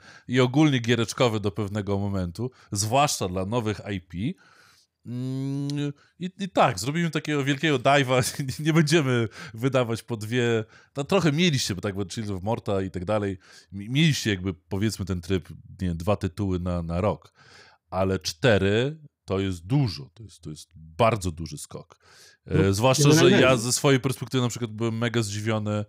i ogólnie giereczkowy do pewnego momentu, zwłaszcza dla nowych IP. Mm, i, I tak, zrobimy takiego wielkiego dajwa, Nie będziemy wydawać po dwie. No, trochę mieliście, bo tak, w of Morta i tak dalej. Mieliście, jakby, powiedzmy, ten tryb, nie, dwa tytuły na, na rok. Ale cztery to jest dużo, to jest, to jest bardzo duży skok. No, e, zwłaszcza, ja że ja, ja, ja ze swojej perspektywy, na przykład, byłem mega zdziwiony.